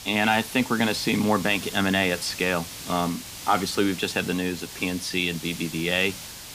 and i think we're going to see more bank m&a at scale um, obviously we've just had the news of pnc and bbva